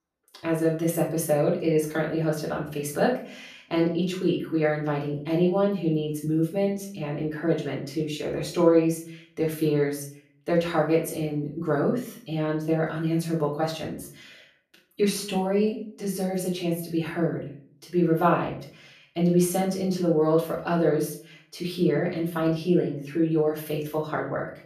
As of this episode, it is currently hosted on Facebook. And each week, we are inviting anyone who needs movement and encouragement to share their stories, their fears, their targets in growth, and their unanswerable questions. Your story deserves a chance to be heard, to be revived. And to be sent into the world for others to hear and find healing through your faithful hard work.